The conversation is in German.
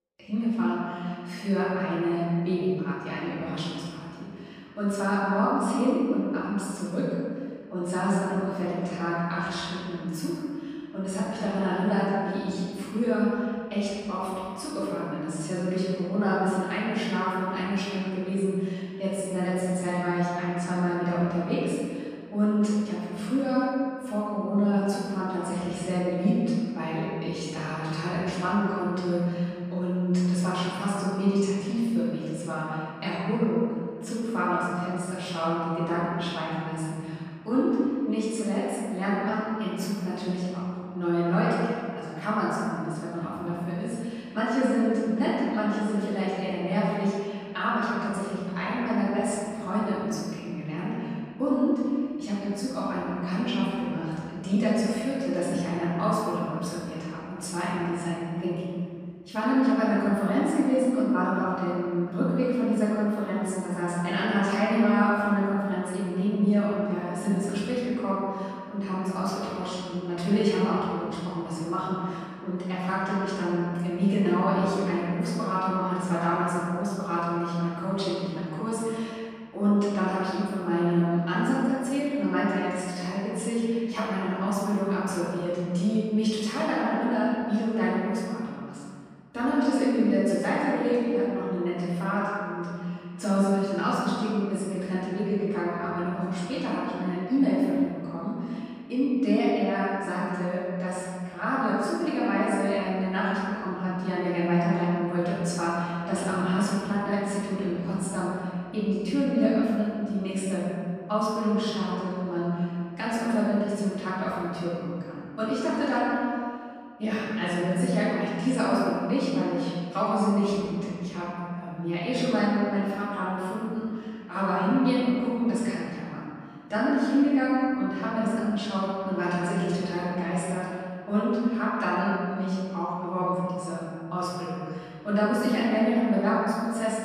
hingefahren für eine Babyparty, eine Überraschungsparty. Und zwar morgens hin und abends zurück und saß dann ungefähr den Tag acht Stunden im Zug. Und es hat mich daran erinnert, wie ich früher echt oft zugefahren bin. Das ist ja so durch Corona ein bisschen eingeschlafen und eingeschränkt gewesen. Jetzt in der letzten Zeit war ich ein, zweimal wieder unterwegs und ich habe früher vor Corona Zugfahren tatsächlich sehr geliebt, weil ich da total entspannen konnte. Und das war schon fast so meditativ für mich. Das war Erholung, Zugfahren, aus dem Fenster schauen, die Gedanken schweifen lassen. Und nicht zuletzt lernt man im Zug natürlich auch neue Leute kennen. Also kann man zumindest, wenn man offen dafür ist. Manche sind nett, manche sind vielleicht eher nervig. Aber ich habe tatsächlich einen meiner besten Freunde im Zug kennengelernt. Und ich habe im Zug auch eine Bekanntschaft gemacht, die dazu führte, dass ich eine Ausbildung absolviert habe. Und zwar in Design Thinking. Ich war nämlich auf einer Konferenz gewesen und war dann auf dem Rückweg von dieser Konferenz und da saß ein anderer Teilnehmer von der Konferenz eben neben mir und wir sind ins Gespräch gekommen und haben uns ausgetauscht und natürlich haben wir auch darüber gesprochen, was wir machen und er fragte mich dann, wie genau ich eine Berufsberatung mache. Das war damals noch Berufsberatung, nicht mein Coaching und nicht mein Kurs und dann habe ich ihm von meinem Ansatz erzählt und da meinte er, das ist total witzig, ich habe meine Ausbildung absolviert, die mich total daran erinnert, wie du deine Berufsberatung machst. Dann habe ich das irgendwie wieder zur Seite gelegt. Wir hatten noch eine nette Fahrt und zu Hause bin ich dann ausgestiegen. Wir sind getrennte Wege gegangen. Aber eine Woche später habe ich eine E-Mail von ihm bekommen, in der er sagte, dass gerade zufälligerweise er eine Nachricht bekommen hat, die er mir gerne weiterleiten wollte. Und zwar, dass am Hasse Plattner Institut in Potsdam eben die Türen wieder öffnen und die nächste Ausbildung startet und man ganz unverbindlich zu einem Tag der offenen Tür kommen kann. Und ich dachte dann. Ja, also mit Sicherheit mache ich diese Ausbildung nicht, weil ich brauche sie nicht und ich habe ähm, ja eh schon meinen, meinen Fahrplan gefunden, aber hingehen und gucken, das kann ich ja mal. Dann bin ich hingegangen und habe mir das angeschaut und war tatsächlich total begeistert und habe dann mich auch beworben für diese Ausbildung. Und da musste ich einen längeren Bewerbungsprozess